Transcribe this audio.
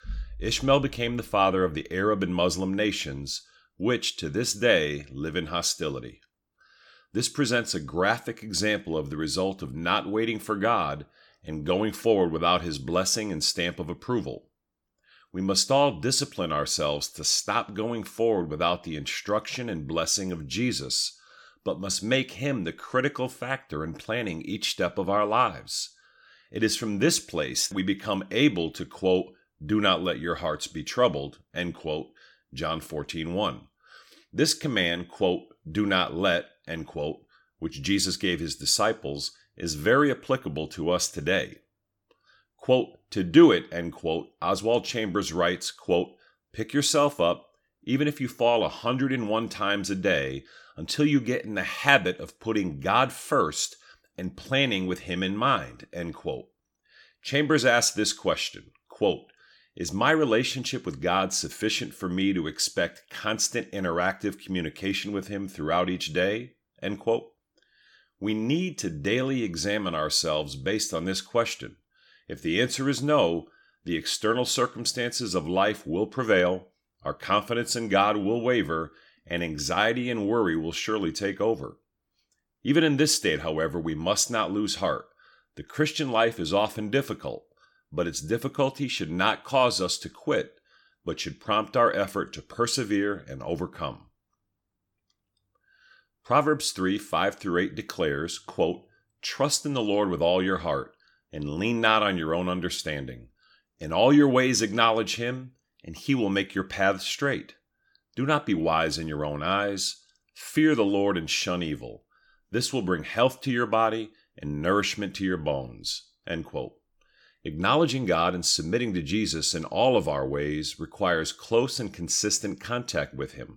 Ishmael became the father of the arab and muslim nations which to this day live in hostility this presents a graphic example of the result of not waiting for god and going forward without his blessing and stamp of approval we must all discipline ourselves to stop going forward without the instruction and blessing of jesus but must make him the critical factor in planning each step of our lives. It is from this place that we become able to, quote, do not let your hearts be troubled, end quote, John 14 1. This command, quote, do not let, end quote, which Jesus gave his disciples is very applicable to us today. Quote, to do it, end quote, Oswald Chambers writes, quote, pick yourself up even if you fall a hundred and one times a day until you get in the habit of putting god first and planning with him in mind end quote. chambers asked this question quote, is my relationship with god sufficient for me to expect constant interactive communication with him throughout each day. End quote. we need to daily examine ourselves based on this question if the answer is no the external circumstances of life will prevail. Our confidence in God will waver, and anxiety and worry will surely take over. Even in this state, however, we must not lose heart. The Christian life is often difficult, but its difficulty should not cause us to quit, but should prompt our effort to persevere and overcome. Proverbs 3 5 8 declares, Trust in the Lord with all your heart, and lean not on your own understanding. In all your ways acknowledge Him. And he will make your path straight. Do not be wise in your own eyes. Fear the Lord and shun evil. This will bring health to your body and nourishment to your bones. End quote. Acknowledging God and submitting to Jesus in all of our ways requires close and consistent contact with him.